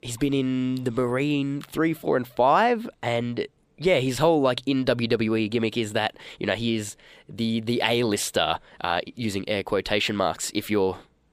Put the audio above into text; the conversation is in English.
He's been in the Marine three, four, and five, and yeah, his whole like in WWE gimmick is that you know he is the the A lister, uh, using air quotation marks. If